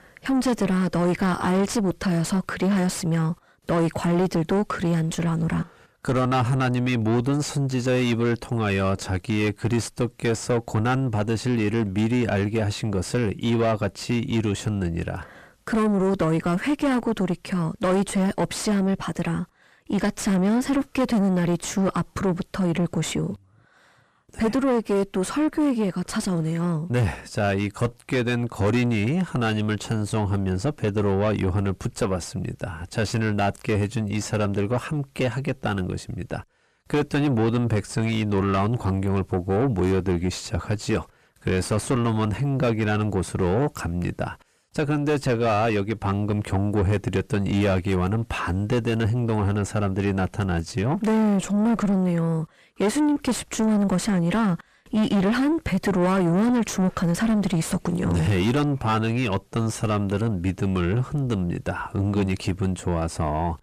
형제들아, 너희가 알지 못하여서 그리하였으며 너희 관리들도 그리한 줄 아노라. 그러나 하나님이 모든 선지자의 입을 통하여 자기의 그리스도께서 고난 받으실 일을 미리 알게 하신 것을 이와 같이 이루셨느니라. 그러므로 너희가 회개하고 돌이켜 너희 죄 없이함을 받으라. 이같이 하면 새롭게 되는 날이 주 앞으로부터 이를 것이오. 베드로에게 또 설교의 기회가 찾아오네요. 네, 자이 걷게 된거린이 하나님을 찬송하면서 베드로와 요한을 붙잡았습니다. 자신을 낮게 해준 이 사람들과 함께 하겠다는 것입니다. 그랬더니 모든 백성이 이 놀라운 광경을 보고 모여들기 시작하지요. 그래서 솔로몬 행각이라는 곳으로 갑니다. 자, 그런데 제가 여기 방금 경고해드렸던 이야기와는 반대되는 행동을 하는 사람들이 나타나지요? 네, 정말 그렇네요. 예수님께 집중하는 것이 아니라 이 일을 한 베드로와 요한을 주목하는 사람들이 있었군요. 네, 이런 반응이 어떤 사람들은 믿음을 흔듭니다. 은근히 기분 좋아서